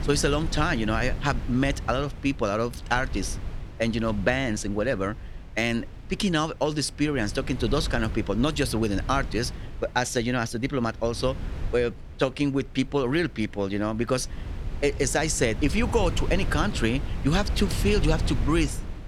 So it's a long time, you know. I have met a lot of people, a lot of artists, and you know, bands and whatever, and. Picking up all the experience, talking to those kind of people, not just with an artist, but as a you know, as a diplomat also we're talking with people, real people, you know, because as I said, if you go to any country, you have to feel, you have to breathe,